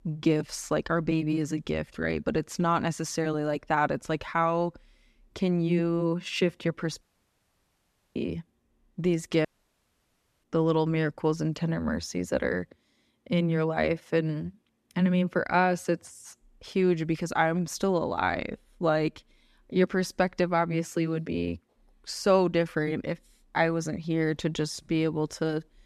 gifts, like our baby is a gift, right? But it's not necessarily like that. It's like how can you shift your perspective see these gifts the little miracles and tender mercies that are in your life, and and I mean, for us, it's huge because I'm still alive. Like, your perspective obviously would be so different if I wasn't here to just be able to